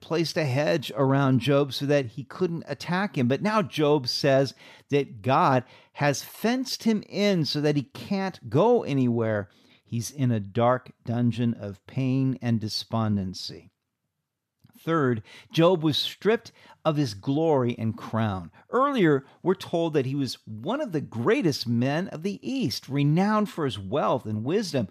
a hedge around Job so that he couldn't attack him. But now Job says that God has fenced him in so that he can't go anywhere. He's in a dark dungeon of pain and despondency. Third, Job was stripped of his glory and crown. Earlier, we're told that he was one of the greatest men of the East, renowned for his wealth and wisdom,